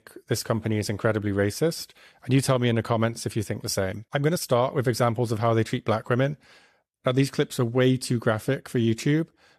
this company is incredibly racist. And you tell me in the comments if you think the same. I'm going to start with examples of how they treat black women. Now, these clips are way too graphic for YouTube,